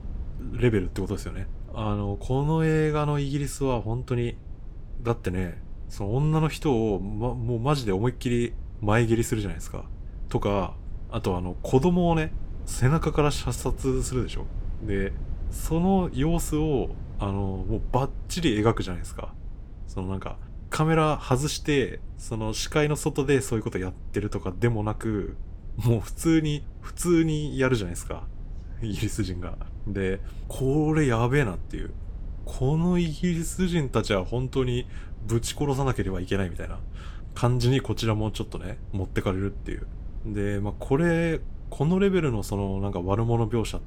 レベルってことですよね。あの、この映画のイギリスは本当に、だってね、その女の人を、ま、もうマジで思いっきり、前蹴りするじゃないですか。とか、あとあの、子供をね、背中から射殺するでしょ。で、その様子を、あの、もうバッチリ描くじゃないですか。そのなんか、カメラ外して、その視界の外でそういうことやってるとかでもなく、もう普通に、普通にやるじゃないですか。イギリス人が。で、これやべえなっていう。このイギリス人たちは本当にぶち殺さなければいけないみたいな。感じにこちらもちょっとね、持ってかれるっていう。で、ま、あこれ、このレベルのそのなんか悪者描写